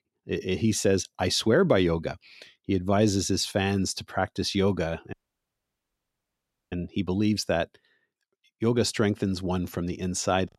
it, it, he says, I swear by yoga. He advises his fans to practice yoga. And he believes that Yoga strengthens one from the inside.